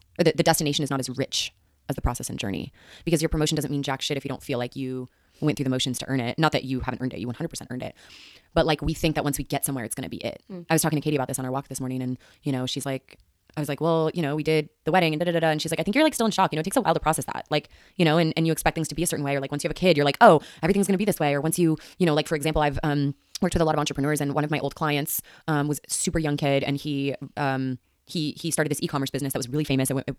or the the destination is not as rich as the process and journey because your promotion doesn't mean jack shit if you don't feel like you went through the motions to earn it not that you haven't earned it you one hundred percent earned it but like we think that once we get somewhere it's gonna be it mm. I was talking to Katie about this on our walk this morning and you know she's like. I was like, well, you know, we did the wedding and da da da da, and she's like, I think you're like still in shock. You know, it takes a while to process that, like, you know, and and you expect things to be a certain way, or like once you have a kid, you're like, oh, everything's gonna be this way, or once you, you know, like for example, I've um, worked with a lot of entrepreneurs, and one of my old clients um, was a super young kid, and he. Um, he, he started this e-commerce business that was really famous and it went,